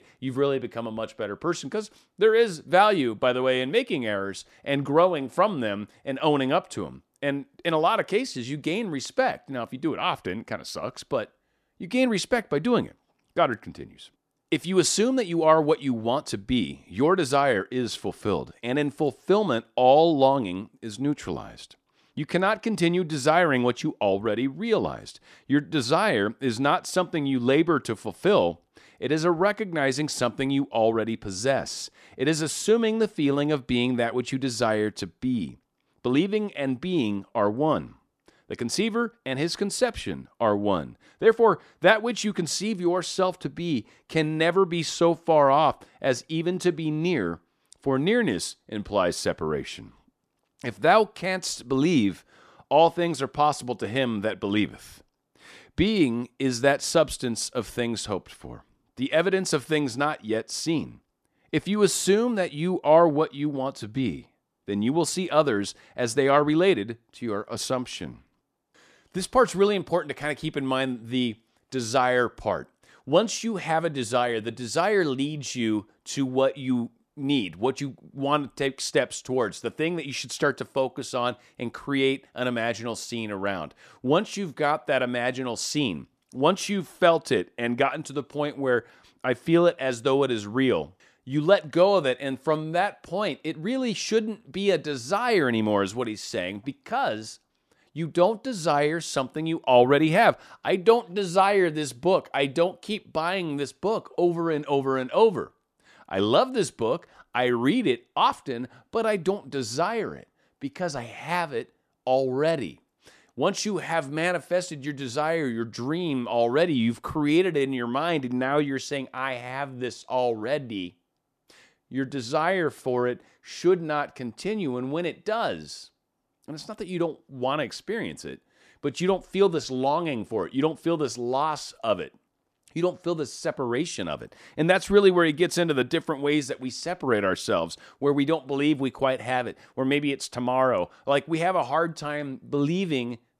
you've really become a much better person because there is value by the way in making errors and growing from them and owning up to them and in a lot of cases you gain respect now if you do it often it kind of sucks but you gain respect by doing it goddard continues if you assume that you are what you want to be, your desire is fulfilled, and in fulfillment, all longing is neutralized. You cannot continue desiring what you already realized. Your desire is not something you labor to fulfill, it is a recognizing something you already possess. It is assuming the feeling of being that which you desire to be. Believing and being are one. The conceiver and his conception are one. Therefore, that which you conceive yourself to be can never be so far off as even to be near, for nearness implies separation. If thou canst believe, all things are possible to him that believeth. Being is that substance of things hoped for, the evidence of things not yet seen. If you assume that you are what you want to be, then you will see others as they are related to your assumption. This part's really important to kind of keep in mind the desire part. Once you have a desire, the desire leads you to what you need, what you want to take steps towards, the thing that you should start to focus on and create an imaginal scene around. Once you've got that imaginal scene, once you've felt it and gotten to the point where I feel it as though it is real, you let go of it. And from that point, it really shouldn't be a desire anymore, is what he's saying, because. You don't desire something you already have. I don't desire this book. I don't keep buying this book over and over and over. I love this book. I read it often, but I don't desire it because I have it already. Once you have manifested your desire, your dream already, you've created it in your mind, and now you're saying, I have this already, your desire for it should not continue. And when it does, and it's not that you don't want to experience it, but you don't feel this longing for it. You don't feel this loss of it. You don't feel this separation of it. And that's really where it gets into the different ways that we separate ourselves, where we don't believe we quite have it. Where maybe it's tomorrow. Like we have a hard time believing